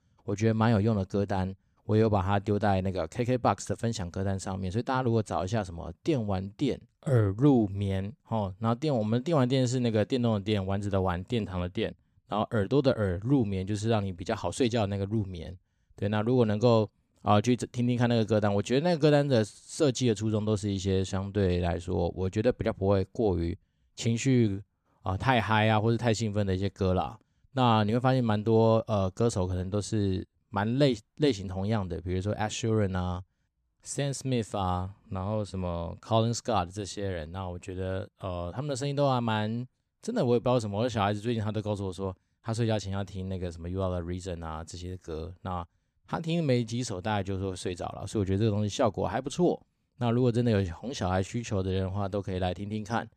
，我觉得蛮有用的歌单，我有把它丢在那个 KKBOX 的分享歌单上面。所以大家如果找一下什么电玩店、耳入眠吼，然后电我们电玩店是那个电动的电，玩子的玩殿堂的殿，然后耳朵的耳入眠就是让你比较好睡觉的那个入眠。对，那如果能够。啊、呃，去听听看那个歌单。我觉得那个歌单的设计的初衷，都是一些相对来说，我觉得比较不会过于情绪啊、呃、太嗨啊，或者太兴奋的一些歌啦。那你会发现蛮多呃，歌手可能都是蛮类类型同样的，比如说 a s h u r a n 啊、Sam Smith 啊，然后什么 Colin Scott 这些人。那我觉得呃，他们的声音都还蛮真的。我也不知道什么，我的小孩子最近他都告诉我说，他睡觉前要听那个什么 You a r e Reason 啊这些歌。那他听没几首，大概就是说睡着了，所以我觉得这个东西效果还不错。那如果真的有哄小孩需求的人的话，都可以来听听看